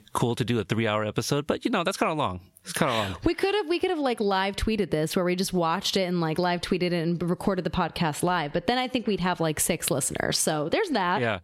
cool to do a three hour episode, but you know, that's kind of long. It's kind of long. We could have, we could have like live tweeted this where we just watched it and like live tweeted it and recorded the podcast live, but then I think we'd have like six listeners. So there's that. Yeah.